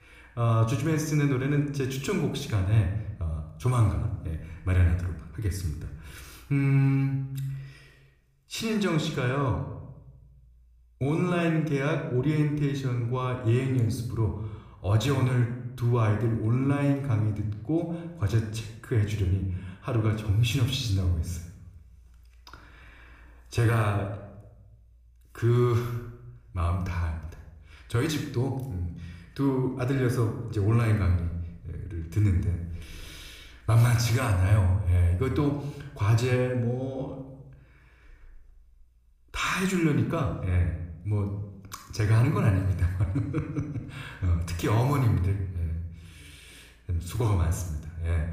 아, 조지 벤슨의 노래는 제 추천곡 시간에 아, 조만간 예, 마련하도록 하겠습니다. 음, 신인정 씨가요 온라인 계약 오리엔테이션과 예행 연습으로 어제 오늘 두 아이들 온라인 강의 듣고 과제 체크해 주려니 하루가 정신없이 지나고 있어요. 제가 그 마음 다 압니다. 저희 집도 두 아들 녀석 이제 온라인 강의를 듣는데 만만치가 않아요. 예, 이것도 과제 뭐다해 주려니까 예. 뭐 제가 하는 건 아닙니다만 어, 특히 어머님들 예. 수고가 많습니다 예.